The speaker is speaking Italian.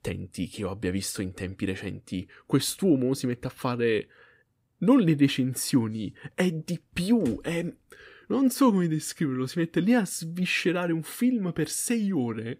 che io abbia visto in tempi recenti. Quest'uomo si mette a fare. non le recensioni, è di più, è. Non so come descriverlo. Si mette lì a sviscerare un film per sei ore.